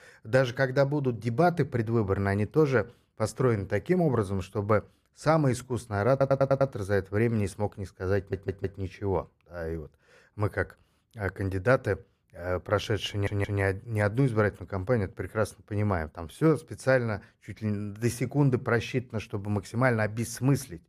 Даже когда будут дебаты предвыборные, они тоже построены таким образом, чтобы самый искусный оратор за это время не смог не сказать ничего. и вот мы как кандидаты, прошедшие не одну избирательную кампанию, это прекрасно понимаем. Там все специально, чуть ли до секунды просчитано, чтобы максимально